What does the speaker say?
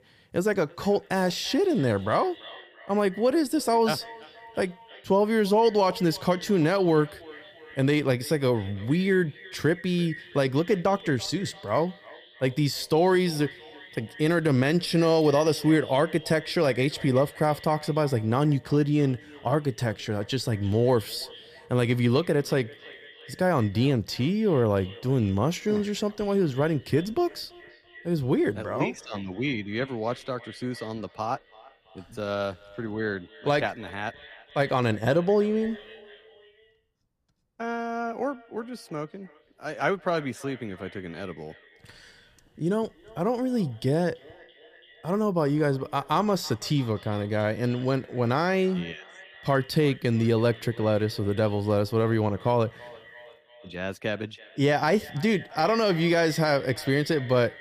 It was like a cult ass shit in there, bro. I'm like, what is this? I was uh, like 12 years old watching this Cartoon Network, and they like it's like a weird, trippy. Like, look at Dr. Seuss, bro. Like, these stories, it's like interdimensional with all this weird architecture, like H.P. Lovecraft talks about. It. It's like non Euclidean architecture that just like morphs. And like, if you look at it, it's like, this guy on DMT or like doing mushrooms or something while he was writing kids' books, it was weird, At bro. Based on the weed, Have you ever watch Dr. Seuss on the pot? It's uh, pretty weird, like, like cat in the hat, like on an edible. You mean, uh, or or just smoking? I, I would probably be sleeping if I took an edible. You know, I don't really get. I don't know about you guys, but I, I'm a sativa kind of guy, and when, when I yes. partake in the electric lettuce or the devil's lettuce, whatever you want to call it jazz cabbage yeah i dude i don't know if you guys have experienced it but